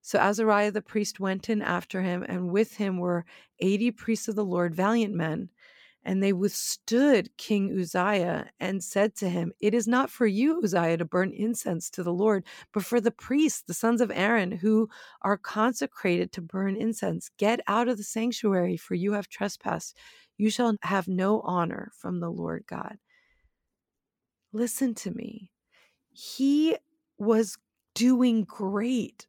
So Azariah the priest went in after him, and with him were 80 priests of the Lord, valiant men. And they withstood King Uzziah and said to him, It is not for you, Uzziah, to burn incense to the Lord, but for the priests, the sons of Aaron, who are consecrated to burn incense. Get out of the sanctuary, for you have trespassed. You shall have no honor from the Lord God. Listen to me. He was doing great.